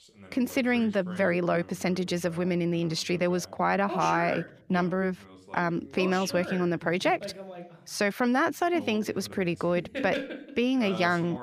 considering the very low percentages of women in the industry, there was quite a high number of um, females working on the project. So, from that side of things, it was pretty good. But being a young